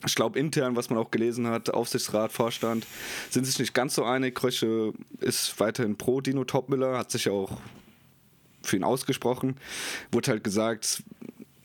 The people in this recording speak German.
Ich glaube, intern, was man auch gelesen hat, Aufsichtsrat, Vorstand, sind sich nicht ganz so einig. Krösche ist weiterhin pro Dino Topmüller, hat sich ja auch für ihn ausgesprochen. Wurde halt gesagt.